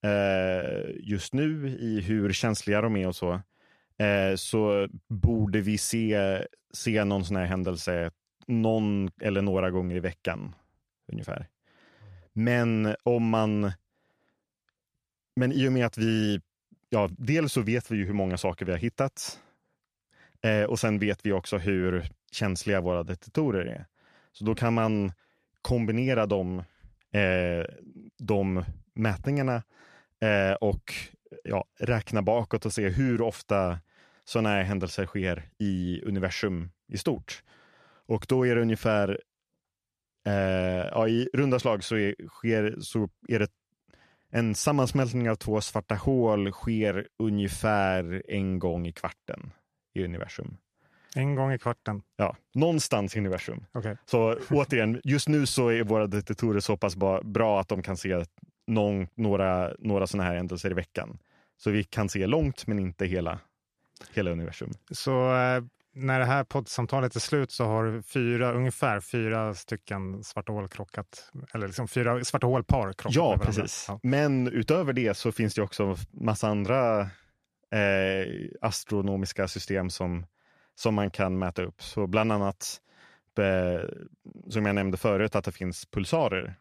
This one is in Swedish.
just nu i hur känsliga de är och så eh, så borde vi se se någon sån här händelse någon eller några gånger i veckan ungefär. Men om man men i och med att vi... Ja, dels så vet vi ju hur många saker vi har hittat. Eh, och Sen vet vi också hur känsliga våra detektorer är. Så då kan man kombinera de, eh, de mätningarna eh, och ja, räkna bakåt och se hur ofta sådana här händelser sker i universum i stort. Och då är det ungefär... Eh, ja, I runda slag så är, sker, så är det en sammansmältning av två svarta hål sker ungefär en gång i kvarten i universum. En gång i kvarten? Ja, någonstans i universum. Okay. Så återigen, just nu så är våra detektorer så pass bra att de kan se någon, några, några sådana här händelser i veckan. Så vi kan se långt, men inte hela, hela universum. Så... Äh... När det här poddsamtalet är slut så har fyra, ungefär fyra svarta hål krockat. Eller liksom fyra svarta hålpar krockat. Ja, överallt. precis. Ja. Men utöver det så finns det också massa andra eh, astronomiska system som, som man kan mäta upp. Så bland annat, be, som jag nämnde förut, att det finns pulsarer.